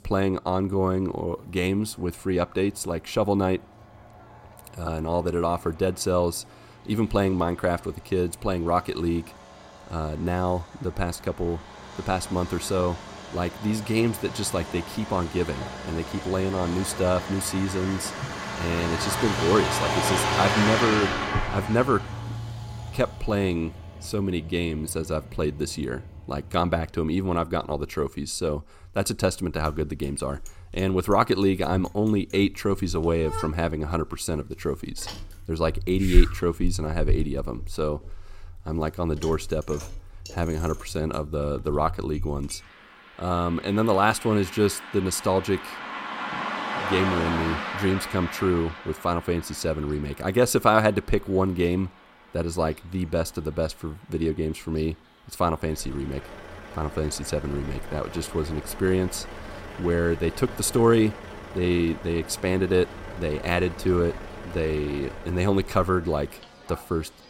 playing ongoing or games with free updates like shovel knight uh, and all that it offered dead cells even playing minecraft with the kids playing rocket league uh, now the past couple the past month or so like these games that just like they keep on giving and they keep laying on new stuff new seasons and it's just been glorious like it's just i've never i've never kept playing so many games as i've played this year like, gone back to them even when I've gotten all the trophies. So, that's a testament to how good the games are. And with Rocket League, I'm only eight trophies away from having 100% of the trophies. There's like 88 trophies, and I have 80 of them. So, I'm like on the doorstep of having 100% of the, the Rocket League ones. Um, and then the last one is just the nostalgic gamer in me Dreams Come True with Final Fantasy VII Remake. I guess if I had to pick one game that is like the best of the best for video games for me. It's Final Fantasy Remake, Final Fantasy Seven Remake. That just was an experience where they took the story, they they expanded it, they added to it, they and they only covered like the first